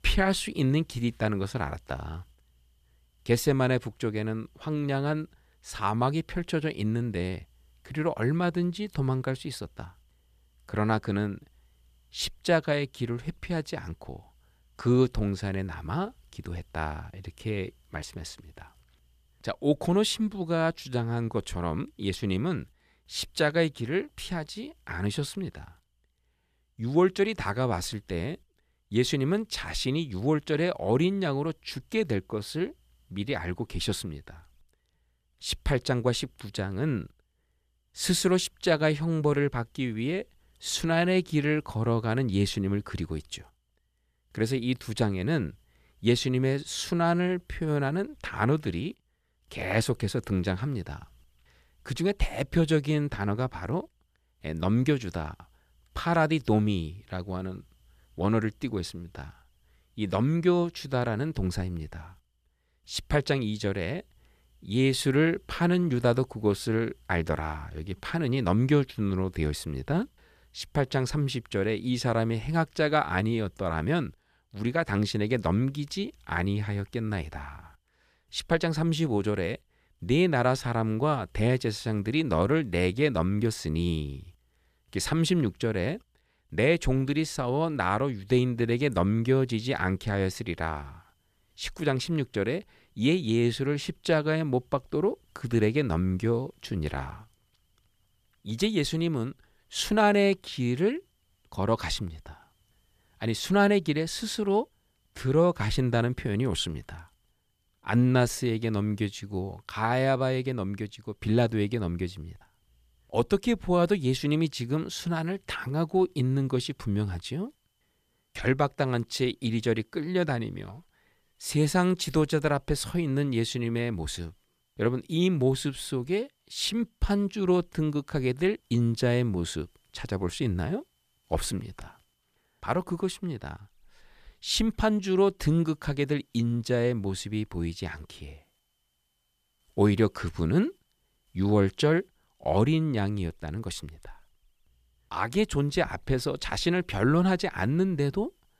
피할 수 있는 길이 있다는 것을 알았다. 게세만의 북쪽에는 황량한 사막이 펼쳐져 있는데 그리로 얼마든지 도망갈 수 있었다. 그러나 그는 십자가의 길을 회피하지 않고 그 동산에 남아 기도했다. 이렇게 말씀했습니다. 자, 오코노 신부가 주장한 것처럼 예수님은 십자가의 길을 피하지 않으셨습니다. 6월절이 다가왔을 때 예수님은 자신이 6월절의 어린 양으로 죽게 될 것을 미리 알고 계셨습니다. 18장과 19장은 스스로 십자가 형벌을 받기 위해 순환의 길을 걸어가는 예수님을 그리고 있죠. 그래서 이두 장에는 예수님의 순환을 표현하는 단어들이 계속해서 등장합니다. 그중에 대표적인 단어가 바로 넘겨주다 파라디도미라고 하는 원어를 띄고 있습니다. 이 넘겨주다라는 동사입니다. 18장 2절에 예수를 파는 유다도 그것을 알더라. 여기 파는이 넘겨준으로 되어 있습니다. 18장 30절에 이 사람이 행악자가 아니었더라면 우리가 당신에게 넘기지 아니하였겠나이다. 18장 35절에 네 나라 사람과 대제사장들이 너를 내게 넘겼으니 36절에 내네 종들이 싸워 나로 유대인들에게 넘겨지지 않게 하였으리라 19장 16절에 이예 예수를 십자가에 못 박도록 그들에게 넘겨주니라 이제 예수님은 순환의 길을 걸어가십니다. 아니, 순환의 길에 스스로 들어가신다는 표현이 옳습니다. 안나스에게 넘겨지고, 가야바에게 넘겨지고, 빌라도에게 넘겨집니다. 어떻게 보아도 예수님이 지금 순환을 당하고 있는 것이 분명하지요? 결박당한 채 이리저리 끌려다니며 세상 지도자들 앞에 서 있는 예수님의 모습. 여러분, 이 모습 속에 심판주로 등극하게 될 인자의 모습 찾아볼 수 있나요? 없습니다. 바로 그것입니다. 심판주로 등극하게 될 인자의 모습이 보이지 않기에 오히려 그분은 유월절 어린 양이었다는 것입니다. 악의 존재 앞에서 자신을 변론하지 않는데도